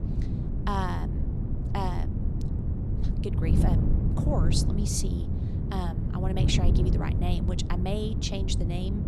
a um, uh, good grief a course let me see um, i want to make sure i give you the right name which i may change the name